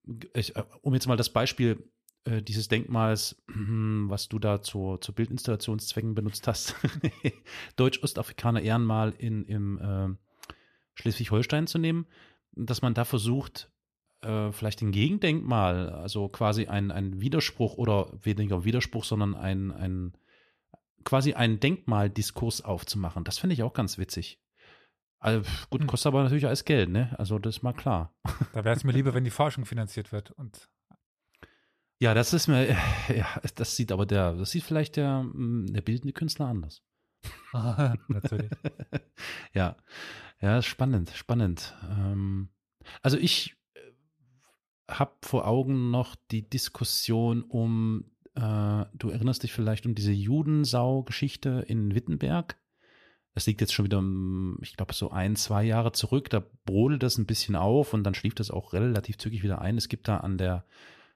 ich, um jetzt mal das Beispiel dieses Denkmals, was du da zu, zu Bildinstallationszwecken benutzt hast, Deutsch-Ostafrikaner-Ehrenmal im in, in, uh, Schleswig-Holstein zu nehmen, dass man da versucht vielleicht ein Gegendenkmal, also quasi ein, ein Widerspruch oder weniger Widerspruch, sondern ein ein quasi ein Denkmaldiskurs aufzumachen. Das finde ich auch ganz witzig. Also, gut, kostet hm. aber natürlich alles Geld, ne? Also das ist mal klar. Da wäre es mir lieber, wenn die Forschung finanziert wird. Und ja, das ist mir ja das sieht aber der das sieht vielleicht der der bildende Künstler anders. ja, ja, spannend, spannend. Also ich hab vor Augen noch die Diskussion um äh, du erinnerst dich vielleicht um diese Judensau-Geschichte in Wittenberg das liegt jetzt schon wieder ich glaube so ein zwei Jahre zurück da brodelt das ein bisschen auf und dann schlief das auch relativ zügig wieder ein es gibt da an der